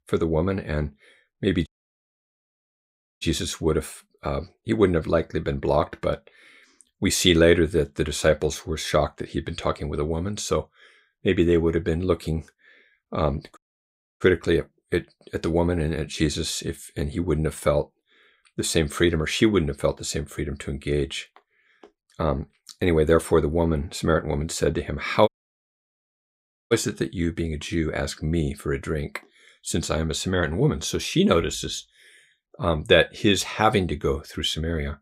for the woman, and maybe Jesus would have uh, he wouldn't have likely been blocked, but we see later that the disciples were shocked that he had been talking with a woman. So, maybe they would have been looking um, critically at, at the woman and at Jesus. If and he wouldn't have felt the same freedom, or she wouldn't have felt the same freedom to engage. Um, anyway, therefore, the woman Samaritan woman said to him, "How is it that you, being a Jew, ask me for a drink, since I am a Samaritan woman?" So she notices um, that his having to go through Samaria